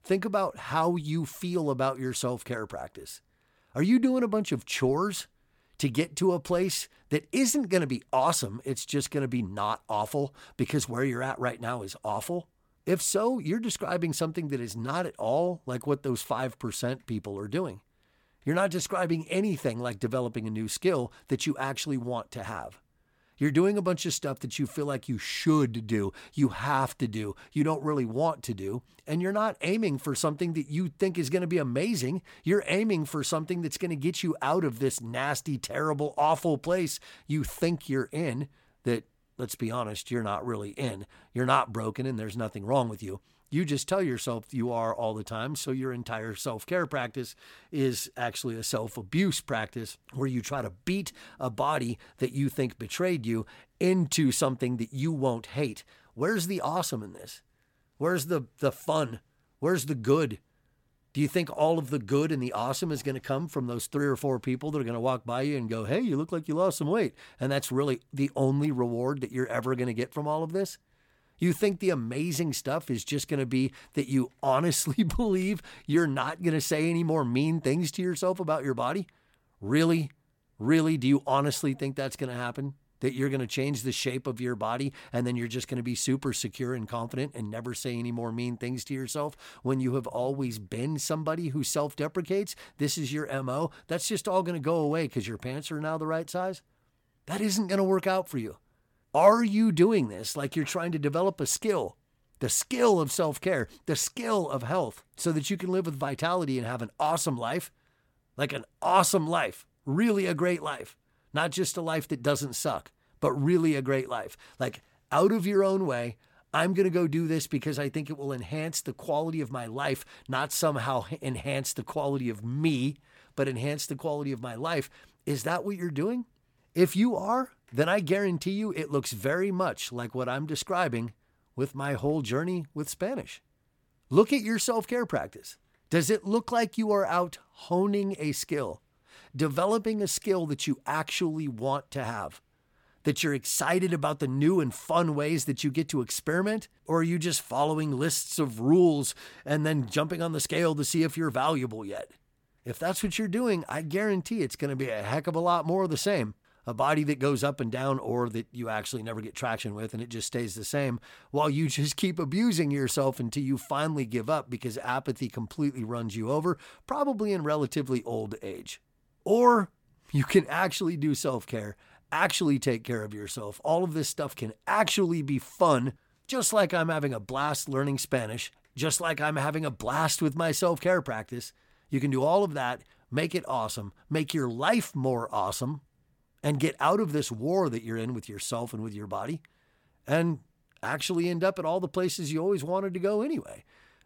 Think about how you feel about your self care practice. Are you doing a bunch of chores to get to a place that isn't going to be awesome? It's just going to be not awful because where you're at right now is awful. If so, you're describing something that is not at all like what those 5% people are doing. You're not describing anything like developing a new skill that you actually want to have. You're doing a bunch of stuff that you feel like you should do, you have to do, you don't really want to do. And you're not aiming for something that you think is going to be amazing. You're aiming for something that's going to get you out of this nasty, terrible, awful place you think you're in that. Let's be honest, you're not really in. You're not broken, and there's nothing wrong with you. You just tell yourself you are all the time. So, your entire self care practice is actually a self abuse practice where you try to beat a body that you think betrayed you into something that you won't hate. Where's the awesome in this? Where's the, the fun? Where's the good? Do you think all of the good and the awesome is going to come from those three or four people that are going to walk by you and go, hey, you look like you lost some weight. And that's really the only reward that you're ever going to get from all of this? You think the amazing stuff is just going to be that you honestly believe you're not going to say any more mean things to yourself about your body? Really, really, do you honestly think that's going to happen? That you're gonna change the shape of your body and then you're just gonna be super secure and confident and never say any more mean things to yourself when you have always been somebody who self deprecates. This is your MO. That's just all gonna go away because your pants are now the right size. That isn't gonna work out for you. Are you doing this like you're trying to develop a skill, the skill of self care, the skill of health, so that you can live with vitality and have an awesome life? Like an awesome life, really a great life, not just a life that doesn't suck. But really, a great life. Like, out of your own way, I'm gonna go do this because I think it will enhance the quality of my life, not somehow enhance the quality of me, but enhance the quality of my life. Is that what you're doing? If you are, then I guarantee you it looks very much like what I'm describing with my whole journey with Spanish. Look at your self care practice. Does it look like you are out honing a skill, developing a skill that you actually want to have? That you're excited about the new and fun ways that you get to experiment? Or are you just following lists of rules and then jumping on the scale to see if you're valuable yet? If that's what you're doing, I guarantee it's gonna be a heck of a lot more of the same. A body that goes up and down or that you actually never get traction with and it just stays the same while you just keep abusing yourself until you finally give up because apathy completely runs you over, probably in relatively old age. Or you can actually do self care. Actually, take care of yourself. All of this stuff can actually be fun, just like I'm having a blast learning Spanish, just like I'm having a blast with my self care practice. You can do all of that, make it awesome, make your life more awesome, and get out of this war that you're in with yourself and with your body, and actually end up at all the places you always wanted to go anyway.